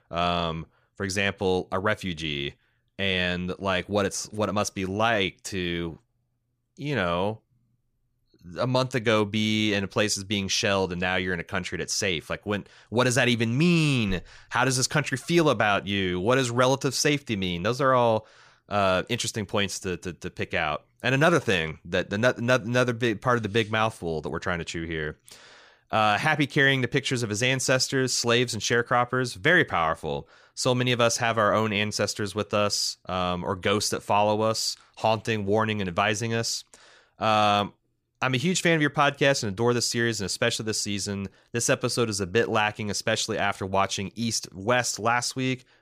Um, for example, a refugee, and like what it's what it must be like to, you know a month ago be in a place that's being shelled and now you're in a country that's safe. Like when, what does that even mean? How does this country feel about you? What does relative safety mean? Those are all, uh, interesting points to, to, to pick out. And another thing that, the another big part of the big mouthful that we're trying to chew here, uh, happy carrying the pictures of his ancestors, slaves and sharecroppers, very powerful. So many of us have our own ancestors with us, um, or ghosts that follow us haunting warning and advising us. Um, I'm a huge fan of your podcast and adore this series, and especially this season. This episode is a bit lacking, especially after watching East West last week.